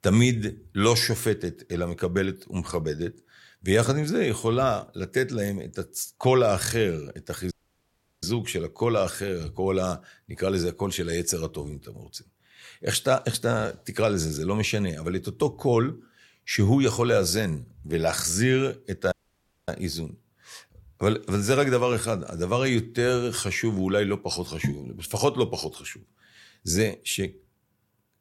תמיד לא שופטת, אלא מקבלת ומכבדת, ויחד עם זה יכולה לתת להם את הקול האחר, את החיזוק של הקול האחר, הקול ה... נקרא לזה הקול של היצר הטוב, אם אתה רוצה. איך שאתה שאת תקרא לזה, זה לא משנה, אבל את אותו קול, שהוא יכול לאזן ולהחזיר את האיזון. אבל, אבל זה רק דבר אחד, הדבר היותר חשוב ואולי לא פחות חשוב, לפחות לא פחות חשוב, זה